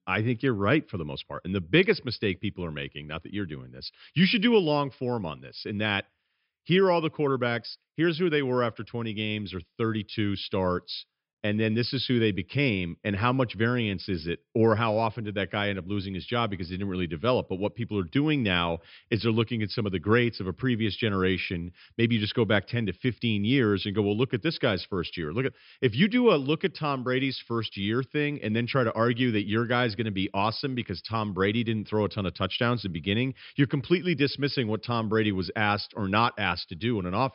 I think you're right for the most part. And the biggest mistake people are making—not that you're doing this—you should do a long form on this, in that here are all the quarterbacks. Here's who they were after twenty games or thirty-two starts. And then this is who they became. And how much variance is it? Or how often did that guy end up losing his job because he didn't really develop? But what people are doing now is they're looking at some of the greats of a previous generation. Maybe you just go back 10 to 15 years and go, well, look at this guy's first year. Look at, if you do a look at Tom Brady's first year thing and then try to argue that your guy's going to be awesome because Tom Brady didn't throw a ton of touchdowns in the beginning, you're completely dismissing what Tom Brady was asked or not asked to do in an